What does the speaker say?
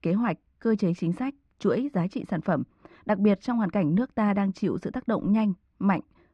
kế hoạch, cơ chế chính sách, chuỗi giá trị sản phẩm, đặc biệt trong hoàn cảnh nước ta đang chịu sự tác động nhanh, mạnh